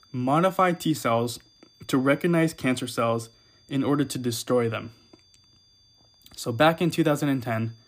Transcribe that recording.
modify T cells to recognize cancer cells in order to destroy them. So back in 2010,